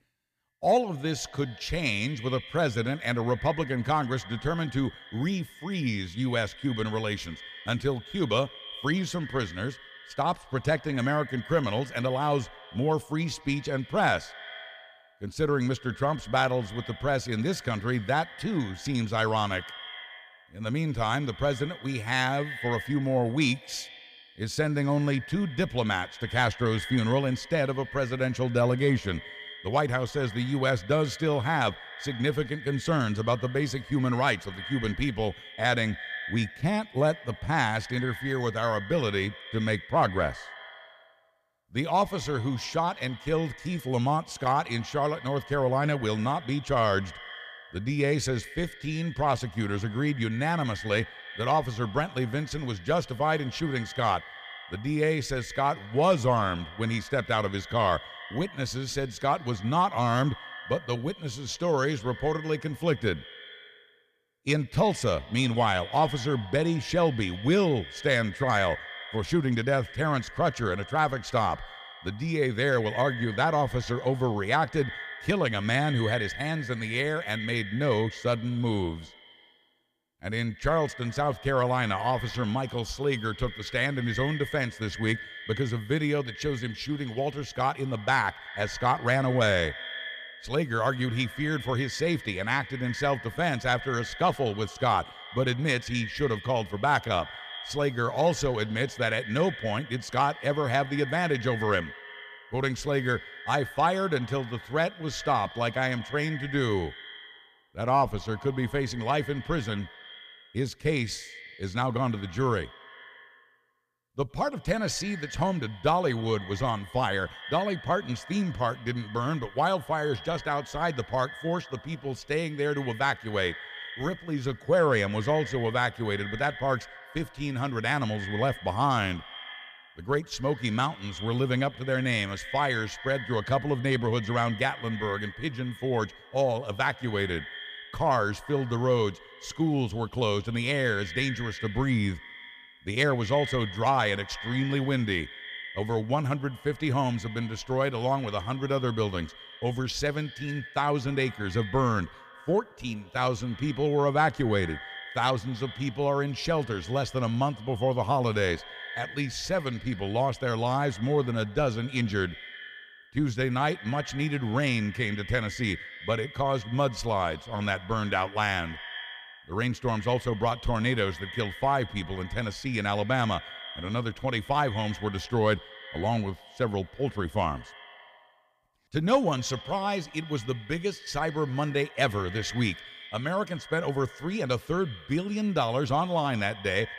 All of this could change with a president and a Republican Congress determined to refreeze U.S. Cuban relations until Cuba frees some prisoners, stops protecting American criminals, and allows more free speech and press. Considering Mr. Trump's battles with the press in this country, that too seems ironic. In the meantime, the president we have for a few more weeks is sending only two diplomats to Castro's funeral instead of a presidential delegation. The White House says the U.S. does still have significant concerns about the basic human rights of the Cuban people, adding, We can't let the past interfere with our ability to make progress. The officer who shot and killed Keith Lamont Scott in Charlotte, North Carolina, will not be charged. The DA says 15 prosecutors agreed unanimously that Officer Brentley Vinson was justified in shooting Scott. The DA says Scott was armed when he stepped out of his car. Witnesses said Scott was not armed, but the witnesses' stories reportedly conflicted. In Tulsa, meanwhile, Officer Betty Shelby will stand trial for shooting to death Terrence Crutcher in a traffic stop. The DA there will argue that officer overreacted, killing a man who had his hands in the air and made no sudden moves. And in Charleston, South Carolina, Officer Michael Slager took the stand in his own defense this week because of video that shows him shooting Walter Scott in the back as Scott ran away. Slager argued he feared for his safety and acted in self defense after a scuffle with Scott, but admits he should have called for backup. Slager also admits that at no point did Scott ever have the advantage over him. Quoting Slager, I fired until the threat was stopped, like I am trained to do. That officer could be facing life in prison. His case is now gone to the jury. The part of Tennessee that's home to Dollywood was on fire. Dolly Parton's theme park didn't burn, but wildfires just outside the park forced the people staying there to evacuate. Ripley's aquarium was also evacuated, but that park's 1,500 animals were left behind. The Great Smoky Mountains were living up to their name as fires spread through a couple of neighborhoods around Gatlinburg and Pigeon Forge, all evacuated cars filled the roads schools were closed and the air is dangerous to breathe the air was also dry and extremely windy over one hundred fifty homes have been destroyed along with a hundred other buildings over seventeen thousand acres have burned fourteen thousand people were evacuated thousands of people are in shelters less than a month before the holidays at least seven people lost their lives more than a dozen injured tuesday night much needed rain came to tennessee but it caused mudslides on that burned out land the rainstorms also brought tornadoes that killed five people in tennessee and alabama and another twenty five homes were destroyed along with several poultry farms. to no one's surprise it was the biggest cyber monday ever this week americans spent over three and a third billion dollars online that day